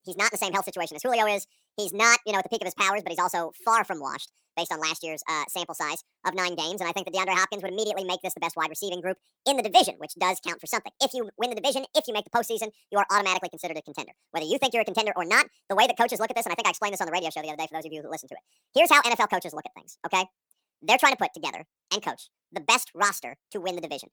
He's not in the same health situation as Julio is. He's not, you know, at the peak of his powers, but he's also far from washed, based on last year's uh, sample size of nine games and i think that deandre hopkins would immediately make this the best wide receiving group in the division which does count for something if you win the division if you make the postseason you are automatically considered a contender whether you think you're a contender or not the way that coaches look at this and i think i explained this on the radio show the other day for those of you who listen to it here's how nfl coaches look at things okay they're trying to put together and coach the best roster to win the division.